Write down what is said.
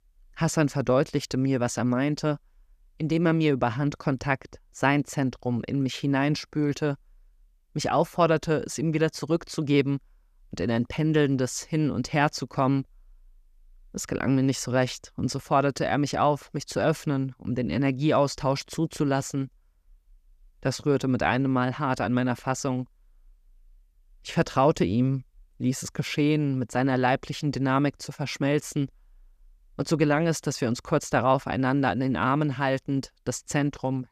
Hassan verdeutlichte mir, was er meinte, indem er mir über Handkontakt sein Zentrum in mich hineinspülte mich aufforderte, es ihm wieder zurückzugeben und in ein pendelndes Hin und Her zu kommen. Es gelang mir nicht so recht, und so forderte er mich auf, mich zu öffnen, um den Energieaustausch zuzulassen. Das rührte mit einem mal hart an meiner Fassung. Ich vertraute ihm, ließ es geschehen, mit seiner leiblichen Dynamik zu verschmelzen, und so gelang es, dass wir uns kurz darauf einander in den Armen haltend das Zentrum